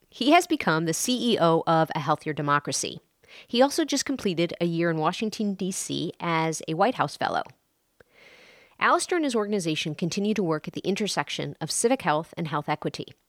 He has become the CEO of A Healthier Democracy. He also just completed a year in Washington, D.C. as a White House Fellow. Alistair and his organization continue to work at the intersection of civic health and health equity.